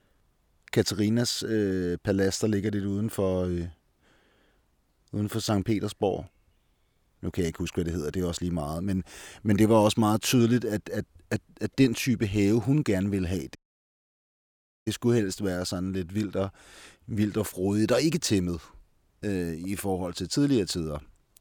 Katharinas øh, palaster, der ligger lidt uden for øh, uden for St. Petersborg. Nu kan jeg ikke huske, hvad det hedder, det er også lige meget. Men, men det var også meget tydeligt, at at, at, at den type have, hun gerne vil have, det skulle helst være sådan lidt vildt og, vildt og frodigt der og ikke tæmmet øh, i forhold til tidligere tider.